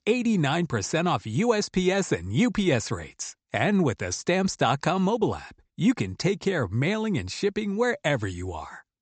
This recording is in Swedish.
89% off USPS and UPS rates. And with the stamps.com mobile app, you can take care of mailing and shipping wherever you are.